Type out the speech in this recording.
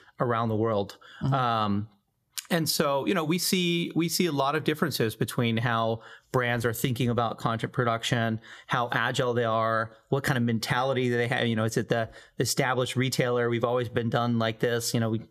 around the world mm-hmm. um and so you know we see we see a lot of differences between how brands are thinking about content production, how agile they are, what kind of mentality do they have, you know, is it the established retailer, we've always been done like this, you know, we,